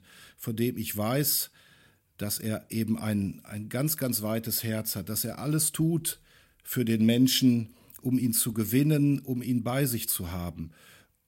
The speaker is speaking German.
von dem ich weiß, Dass er eben ein ein ganz, ganz weites Herz hat, dass er alles tut für den Menschen, um ihn zu gewinnen, um ihn bei sich zu haben.